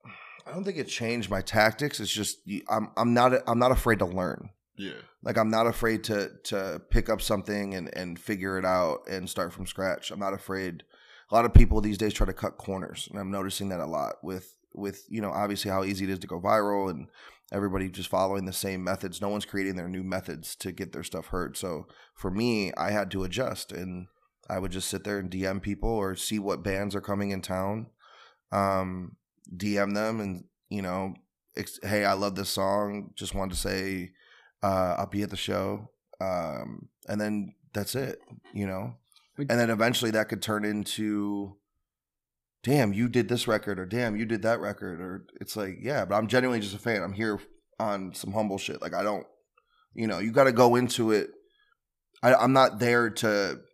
i don't think it changed my tactics it's just i'm i'm not i'm not afraid to learn yeah like i'm not afraid to, to pick up something and and figure it out and start from scratch i'm not afraid a lot of people these days try to cut corners and i'm noticing that a lot with with you know obviously how easy it is to go viral and Everybody just following the same methods. No one's creating their new methods to get their stuff heard. So for me, I had to adjust and I would just sit there and DM people or see what bands are coming in town, um, DM them and, you know, ex- hey, I love this song. Just wanted to say, uh, I'll be at the show. Um, and then that's it, you know? And then eventually that could turn into. Damn, you did this record, or damn, you did that record, or it's like, yeah, but I'm genuinely just a fan. I'm here on some humble shit, like I don't you know you gotta go into it i am not there to,